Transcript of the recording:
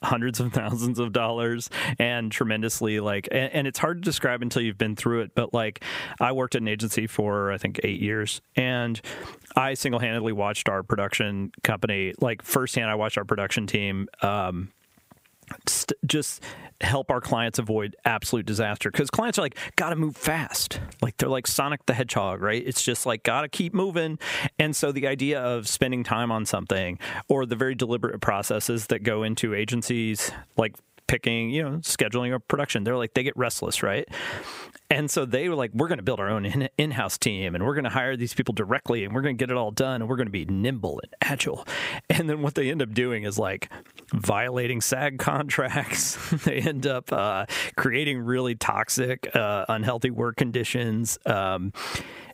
hundreds of thousands of dollars and tremendously like and, and it's hard to describe until you've been through it but like i worked at an agency for i think eight years and I single handedly watched our production company, like firsthand, I watched our production team um, st- just help our clients avoid absolute disaster because clients are like, got to move fast. Like they're like Sonic the Hedgehog, right? It's just like, got to keep moving. And so the idea of spending time on something or the very deliberate processes that go into agencies, like picking, you know, scheduling a production, they're like, they get restless, right? And so they were like, "We're going to build our own in- in-house team, and we're going to hire these people directly, and we're going to get it all done, and we're going to be nimble and agile." And then what they end up doing is like violating SAG contracts. they end up uh, creating really toxic, uh, unhealthy work conditions. Um,